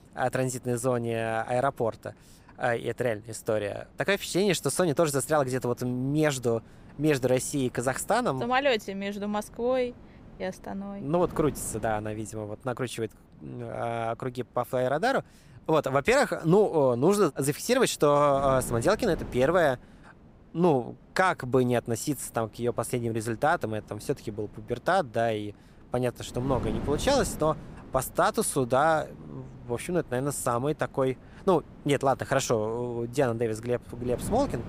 транзитной зоне аэропорта. И это реальная история. Такое впечатление, что Соня тоже застряла где-то вот между, между Россией и Казахстаном в самолете, между Москвой. Ну вот крутится, да, она, видимо, вот накручивает э, круги по флайер Вот, во-первых, ну, нужно зафиксировать, что э, самоделкин это первое, ну, как бы не относиться там к ее последним результатам, это там, все-таки был пубертат, да, и понятно, что многое не получалось, но по статусу, да, в общем, ну, это, наверное, самый такой, ну, нет, ладно, хорошо, Диана Дэвис, Глеб, Глеб Смолкин.